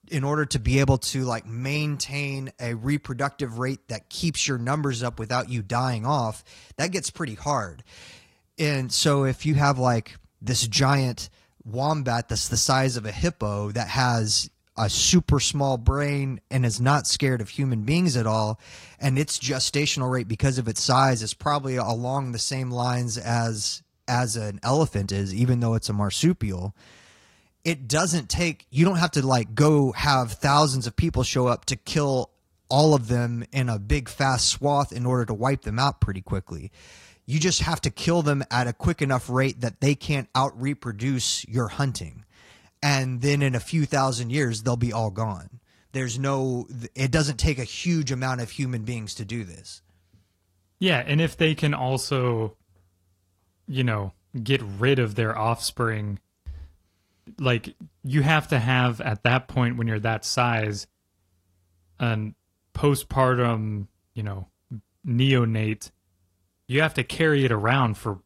in order to be able to like maintain a reproductive rate that keeps your numbers up without you dying off that gets pretty hard. And so if you have like this giant wombat that's the size of a hippo that has a super small brain and is not scared of human beings at all and its gestational rate because of its size is probably along the same lines as as an elephant is even though it's a marsupial. It doesn't take, you don't have to like go have thousands of people show up to kill all of them in a big, fast swath in order to wipe them out pretty quickly. You just have to kill them at a quick enough rate that they can't out reproduce your hunting. And then in a few thousand years, they'll be all gone. There's no, it doesn't take a huge amount of human beings to do this. Yeah. And if they can also, you know, get rid of their offspring. Like you have to have at that point when you're that size, a postpartum, you know, neonate, you have to carry it around for